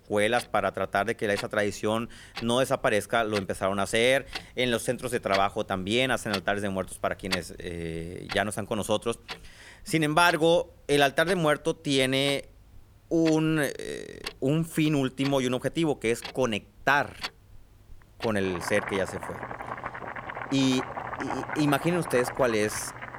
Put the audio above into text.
para tratar de que esa tradición no desaparezca. Lo empezaron a hacer. En los centros de trabajo también hacen altares de muertos para quienes eh, ya no están con nosotros. Sin embargo, el altar de muerto tiene un, eh, un fin último y un objetivo que es conectar con el ser que ya se fue. Y, y imaginen ustedes cuál es